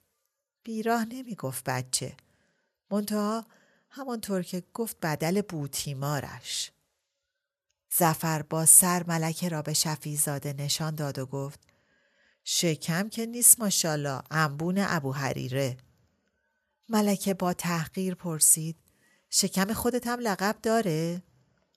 بیراه نمی گفت بچه. منتها همانطور که گفت بدل بوتیمارش. زفر با سر ملکه را به شفیزاده نشان داد و گفت شکم که نیست ماشالله انبون ابو ملکه با تحقیر پرسید شکم خودت هم لقب داره؟